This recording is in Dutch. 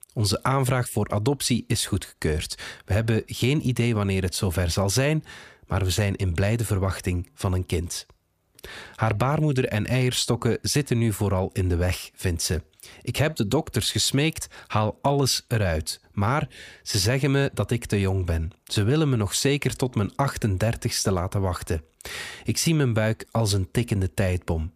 Onze aanvraag voor adoptie is goedgekeurd. We hebben geen idee wanneer het zover zal zijn, maar we zijn in blijde verwachting van een kind. Haar baarmoeder en eierstokken zitten nu vooral in de weg, vindt ze. Ik heb de dokters gesmeekt: haal alles eruit. Maar ze zeggen me dat ik te jong ben. Ze willen me nog zeker tot mijn 38ste laten wachten. Ik zie mijn buik als een tikkende tijdbom.